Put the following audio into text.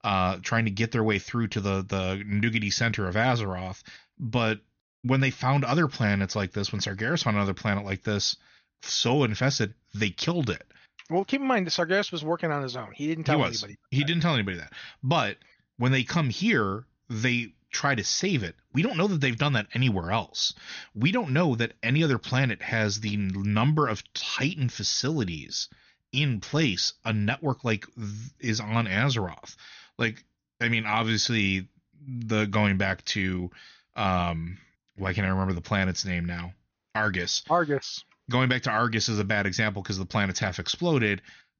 trying to get their way through to the the Nuggeti center of Azeroth, but. When they found other planets like this, when Sargeras found another planet like this, so infested, they killed it. Well, keep in mind, that Sargeras was working on his own. He didn't tell he anybody. He didn't tell anybody that. But when they come here, they try to save it. We don't know that they've done that anywhere else. We don't know that any other planet has the number of Titan facilities in place. A network like th- is on Azeroth. Like, I mean, obviously, the going back to. Um, why can't I remember the planet's name now? Argus. Argus. Going back to Argus is a bad example because the planet's half exploded,